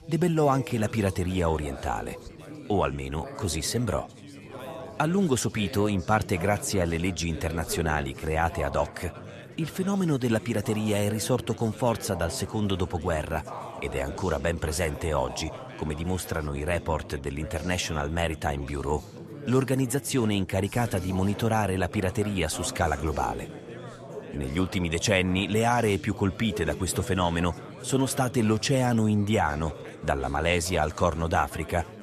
debellò anche la pirateria orientale, o almeno così sembrò. A lungo sopito, in parte grazie alle leggi internazionali create ad hoc, il fenomeno della pirateria è risorto con forza dal secondo dopoguerra ed è ancora ben presente oggi, come dimostrano i report dell'International Maritime Bureau, l'organizzazione incaricata di monitorare la pirateria su scala globale. Negli ultimi decenni le aree più colpite da questo fenomeno sono state l'Oceano Indiano, dalla Malesia al Corno d'Africa,